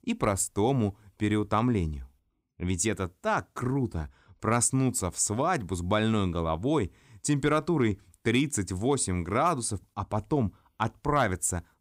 и простому переутомлению. Ведь это так круто проснуться в свадьбу с больной головой, температурой 38 градусов, а потом отправиться